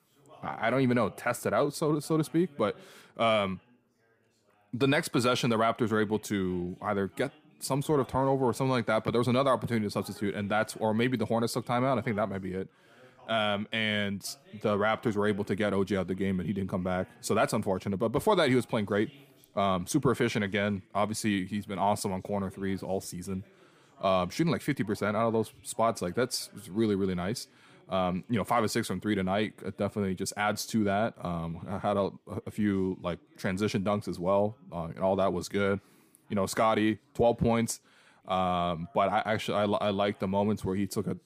I don't even know, test it out, so to, so to speak. But um, the next possession, the Raptors were able to either get some sort of turnover or something like that. But there was another opportunity to substitute, and that's, or maybe the Hornets took timeout. I think that might be it. Um, and the Raptors were able to get OG out of the game, and he didn't come back. So that's unfortunate. But before that, he was playing great, um, super efficient again. Obviously, he's been awesome on corner threes all season. Uh, shooting like 50% out of those spots like that's really really nice um, you know five or six from three tonight it definitely just adds to that um, i had a, a few like transition dunks as well uh, and all that was good you know scotty 12 points um, but i actually i, I like the moments where he took a